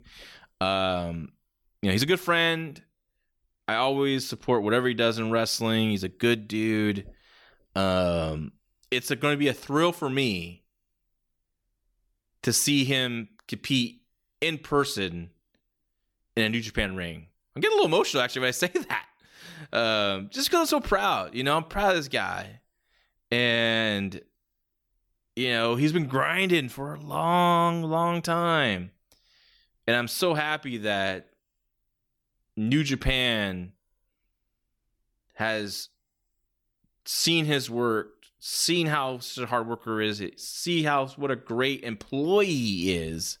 you know, he's a good friend. I always support whatever he does in wrestling. He's a good dude. Um, it's going to be a thrill for me to see him compete in person in a New Japan ring. I'm getting a little emotional, actually, when I say that. Um, just because I'm so proud, you know, I'm proud of this guy, and you know, he's been grinding for a long, long time, and I'm so happy that New Japan has seen his work, seen how such a hard worker is, he, see how what a great employee he is,